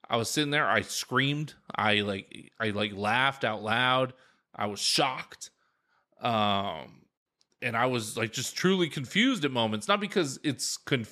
I was sitting there. I screamed. I like. I like laughed out loud. I was shocked, um, and I was like, just truly confused at moments. Not because it's